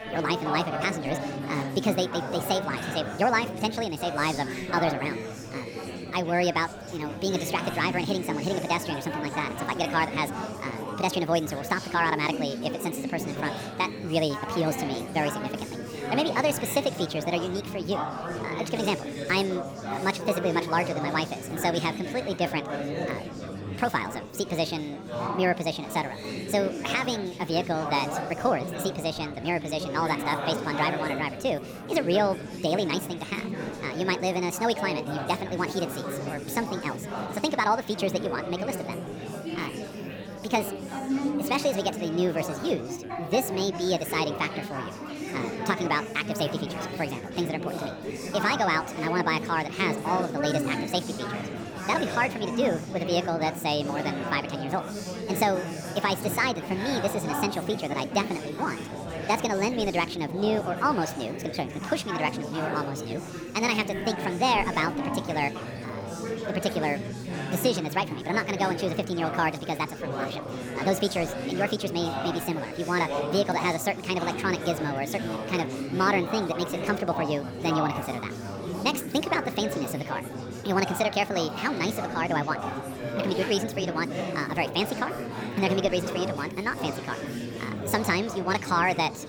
Your life and the life of your passengers, uh, because they, they, they save lives. They save your life, potentially, and they save lives of others around. Um, I worry about, you know, being a distracted driver and hitting someone hitting a pedestrian or something like that. And so if I can get a car that has uh, pedestrian avoidance or will stop the car automatically if it senses a person in front, that really appeals to me very significantly. There may be other specific features that are unique for you. Uh, I'll just give an example i'm much physically much larger than my wife is and so we have completely different uh, profiles of seat position mirror position etc so having a vehicle that records the seat position the mirror position and all of that stuff based upon driver one or driver two is a real daily nice thing to have uh, you might live in a snowy climate and you definitely want heated seats or something else. So, think about all the features that you want and make a list of them. Uh, because, especially as we get to the new versus used, this may be a deciding factor for you. Uh, talking about active safety features, for example, things that are important to me. If I go out and I want to buy a car that has all of the latest active safety features, That'll be hard for me to do with a vehicle that's, say, more than five or 10 years old. And so, if I decide that for me, this is an essential feature that I definitely want, that's gonna lend me in the direction of new or almost new. It's gonna, sorry, it's gonna push me in the direction of new or almost new. And then I have to think from there about the particular, uh, the particular decision that's right for me. But I'm not gonna go and choose a 15 year old car just because that's a frugal option. Uh, those features and your features may, may be similar. If you want a vehicle that has a certain kind of electronic gizmo or a certain kind of modern thing that makes it comfortable for you, then you'll want to consider that. Next, think about the fanciness of the car. You'll want to consider carefully how nice of a car do I want? There can be good reasons for you to want uh, a very fancy car, and there can be good reasons for you to want a not fancy car. Uh, sometimes you want a car that